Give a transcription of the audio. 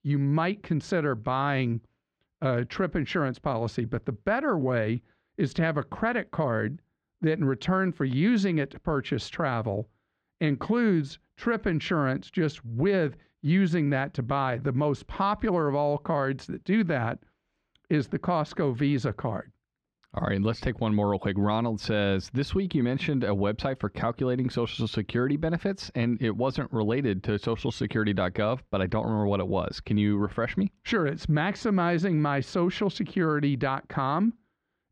you might consider buying. A uh, trip insurance policy, but the better way is to have a credit card that, in return for using it to purchase travel, includes trip insurance just with using that to buy. The most popular of all cards that do that is the Costco Visa card. All right, let's take one more real quick. Ronald says, This week you mentioned a website for calculating Social Security benefits, and it wasn't related to socialsecurity.gov, but I don't remember what it was. Can you refresh me? Sure. It's maximizingmysocialsecurity.com.